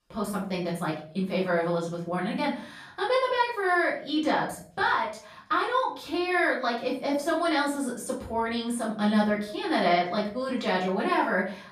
post something that's like in favor of Elizabeth Warren, and again, I'm in the bag for Edubs, but I don't care. Like if, if someone else is supporting some another candidate, like Buttigieg or whatever,